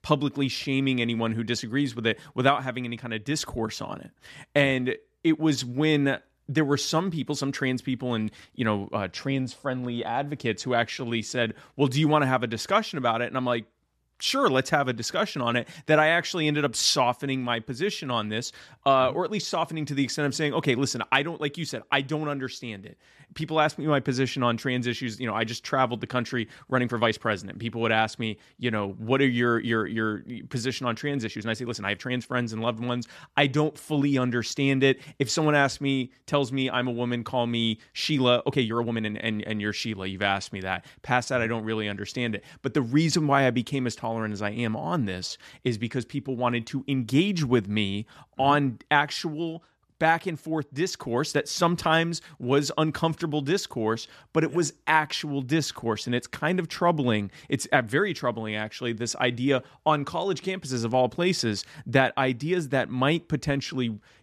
publicly shaming anyone who disagrees with it without having any kind of discourse on it. And it was when. There were some people, some trans people and you know uh, trans friendly advocates who actually said, "Well, do you want to have a discussion about it?" And I'm like, sure let's have a discussion on it that i actually ended up softening my position on this uh, or at least softening to the extent i'm saying okay listen i don't like you said i don't understand it people ask me my position on trans issues you know i just traveled the country running for vice president people would ask me you know what are your your your position on trans issues and i say listen i have trans friends and loved ones i don't fully understand it if someone asks me tells me i'm a woman call me sheila okay you're a woman and and and you're sheila you've asked me that past that i don't really understand it but the reason why i Became as tolerant as I am on this is because people wanted to engage with me on actual back and forth discourse that sometimes was uncomfortable discourse, but it was actual discourse. And it's kind of troubling. It's very troubling, actually, this idea on college campuses of all places that ideas that might potentially